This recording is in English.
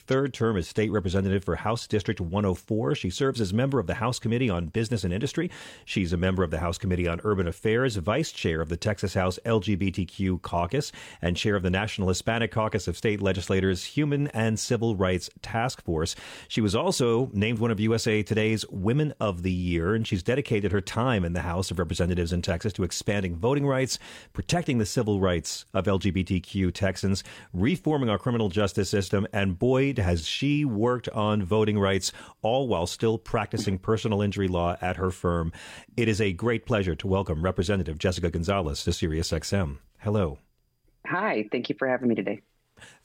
third term as state representative for House District 104. She serves as member of the House Committee on Business and Industry. She's a member of the House Committee on Urban Affairs, vice chair of the Texas House LGBTQ Caucus, and chair of the National Hispanic Caucus of State Legislators Human and Civil Rights Task Force. She was also named one of USA Today's Women of the Year, and she's dedicated her time in that house of representatives in texas to expanding voting rights protecting the civil rights of lgbtq texans reforming our criminal justice system and boyd has she worked on voting rights all while still practicing personal injury law at her firm it is a great pleasure to welcome representative jessica gonzalez to siriusxm hello hi thank you for having me today